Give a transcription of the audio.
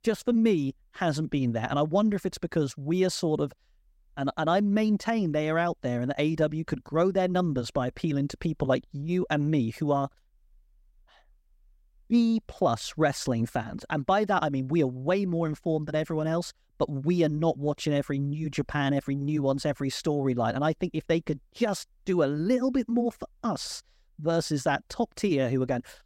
just for me hasn't been there and i wonder if it's because we are sort of and, and I maintain they are out there and the AW could grow their numbers by appealing to people like you and me who are B plus wrestling fans. And by that, I mean we are way more informed than everyone else, but we are not watching every new Japan, every nuance, every storyline. And I think if they could just do a little bit more for us versus that top tier who are going,